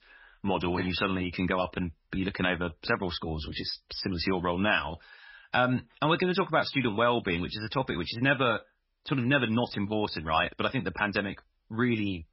model yeah. when you suddenly can go up and be looking over several schools, which is similar to your role now. Um, and we're going to talk about student well-being, which is a topic which is never, sort of, never not important, right? But I think the pandemic really